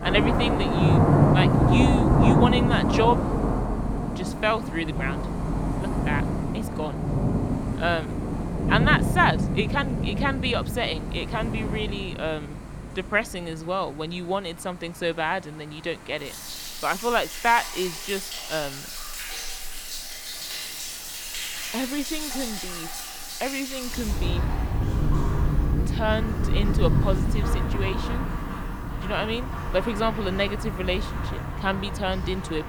and everything that you like you you wanting that job just fell through the ground look at that it's gone um and that's sad it can it can be upsetting it can be really um depressing as well when you wanted something so bad and then you don't get it but i feel like that is just um everything can be f- everything can be turned into a positive situation do you know what I mean like for example a negative relationship can be turned into a